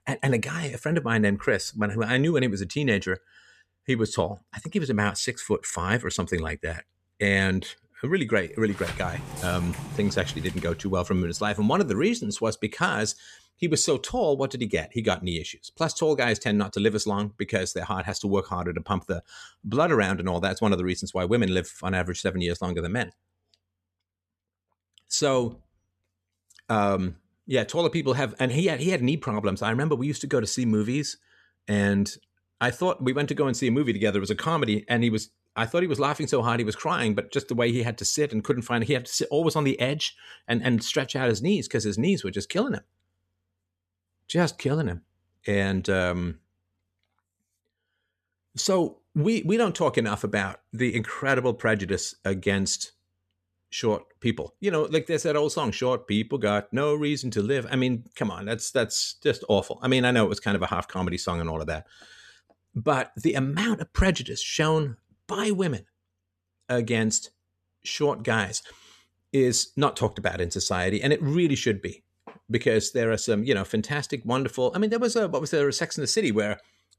And, and a guy, a friend of mine named Chris, when I, when I knew when he was a teenager, he was tall. I think he was about six foot five or something like that. And a really great, really great guy. Um, things actually didn't go too well for him in his life, and one of the reasons was because he was so tall. What did he get? He got knee issues. Plus, tall guys tend not to live as long because their heart has to work harder to pump the blood around, and all that's one of the reasons why women live on average seven years longer than men. So, um, yeah, taller people have, and he had he had knee problems. I remember we used to go to see movies, and I thought we went to go and see a movie together. It was a comedy, and he was. I thought he was laughing so hard he was crying, but just the way he had to sit and couldn't find—he had to sit always on the edge and, and stretch out his knees because his knees were just killing him, just killing him. And um, so we we don't talk enough about the incredible prejudice against short people. You know, like there's that old song, "Short people got no reason to live." I mean, come on, that's that's just awful. I mean, I know it was kind of a half comedy song and all of that, but the amount of prejudice shown. By women against short guys is not talked about in society. And it really should be. Because there are some, you know, fantastic, wonderful. I mean, there was a what was there, a Sex in the City where